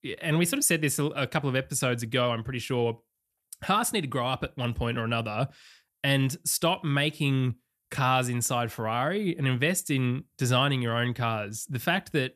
and we sort of said this a couple of episodes ago. I'm pretty sure Haas need to grow up at one point or another and stop making. Cars inside Ferrari and invest in designing your own cars. The fact that